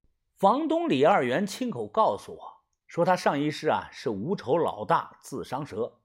房东李二元亲口告诉我，说他上一世啊是吴仇老大自伤蛇